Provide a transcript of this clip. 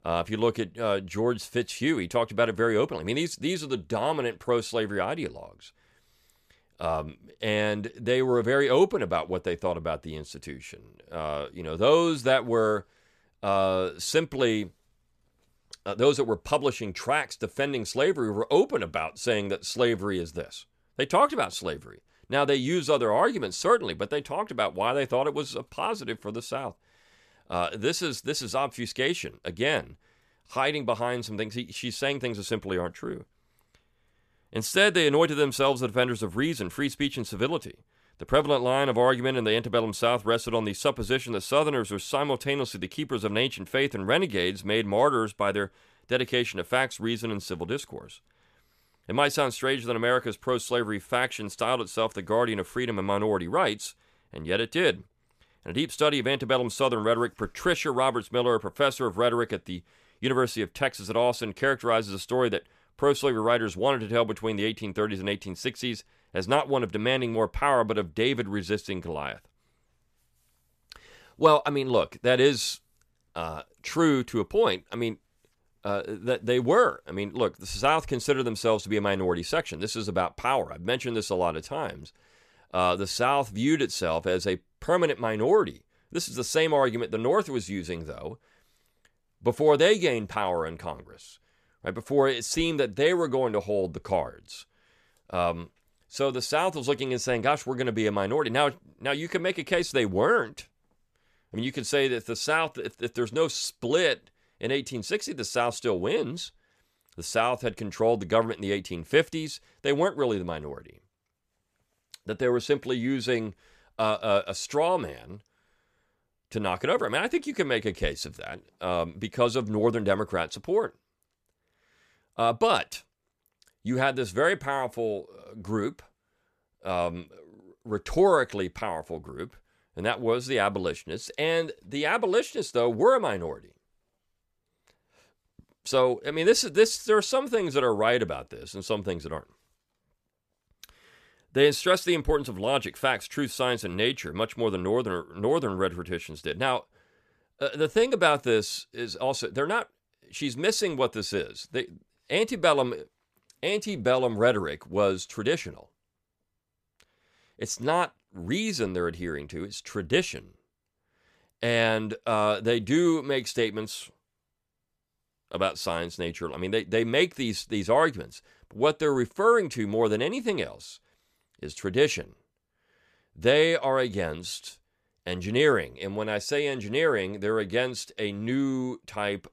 Uh, if you look at uh, George Fitzhugh, he talked about it very openly. I mean, these, these are the dominant pro slavery ideologues. Um, and they were very open about what they thought about the institution. Uh, you know, those that were uh, simply. Uh, those that were publishing tracts defending slavery were open about saying that slavery is this. They talked about slavery. Now they use other arguments, certainly, but they talked about why they thought it was a positive for the South. Uh, this is this is obfuscation, again, hiding behind some things. He, she's saying things that simply aren't true. Instead, they anointed themselves as the defenders of reason, free speech, and civility. The prevalent line of argument in the antebellum South rested on the supposition that Southerners were simultaneously the keepers of an ancient faith and renegades made martyrs by their dedication to facts, reason, and civil discourse. It might sound strange that America's pro slavery faction styled itself the guardian of freedom and minority rights, and yet it did. In a deep study of antebellum Southern rhetoric, Patricia Roberts Miller, a professor of rhetoric at the University of Texas at Austin, characterizes a story that pro slavery writers wanted to tell between the 1830s and 1860s. As not one of demanding more power, but of David resisting Goliath. Well, I mean, look, that is uh, true to a point. I mean, uh, that they were. I mean, look, the South considered themselves to be a minority section. This is about power. I've mentioned this a lot of times. Uh, the South viewed itself as a permanent minority. This is the same argument the North was using though, before they gained power in Congress, right? Before it seemed that they were going to hold the cards. Um, so the South was looking and saying, gosh, we're going to be a minority. Now, now you can make a case they weren't. I mean, you could say that the South, if, if there's no split in 1860, the South still wins. The South had controlled the government in the 1850s. They weren't really the minority. That they were simply using uh, a, a straw man to knock it over. I mean, I think you can make a case of that um, because of Northern Democrat support. Uh, but you had this very powerful group, um, rhetorically powerful group, and that was the abolitionists. And the abolitionists, though, were a minority. So I mean, this is this. There are some things that are right about this, and some things that aren't. They stressed the importance of logic, facts, truth, science, and nature much more than northern northern rhetoricians did. Now, uh, the thing about this is also they're not. She's missing what this is. They antebellum bellum rhetoric was traditional. It's not reason they're adhering to it's tradition. And uh, they do make statements about science nature. I mean they, they make these these arguments. But what they're referring to more than anything else is tradition. They are against engineering. and when I say engineering they're against a new type